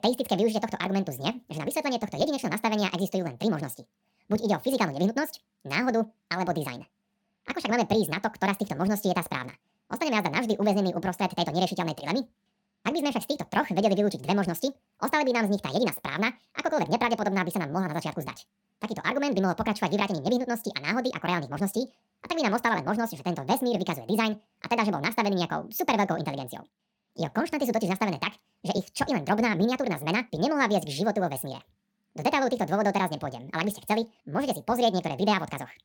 teistické využitie tohto argumentu znie, že na vysvetlenie tohto jedinečného nastavenia existujú len tri možnosti. Buď ide o fyzikálnu nevyhnutnosť, náhodu alebo dizajn. Ako však máme prísť na to, ktorá z týchto možností je tá správna? Ostaneme zda navždy uväznený uprostred tejto nerešiteľnej trilemy? Ak by sme však z týchto troch vedeli vylúčiť dve možnosti, ostále by nám z nich tá jediná správna, akokoľvek nepravdepodobná by sa nám mohla na začiatku zdať. Takýto argument by mohol pokračovať vyvrátením nevyhnutnosti a náhody ako reálnych možností, a tak by nám ostala len možnosť, že tento vesmír vykazuje dizajn, a teda, že bol nastavený nejakou super veľkou inteligenciou. Jeho konštanty sú totiž nastavené tak, že ich čo i len drobná miniatúrna zmena by nemohla viesť k životu vo vesmíre. Do detailov týchto dôvodov teraz nepôjdem, ale ak by ste chceli, môžete si pozrieť niektoré videá v odkazoch.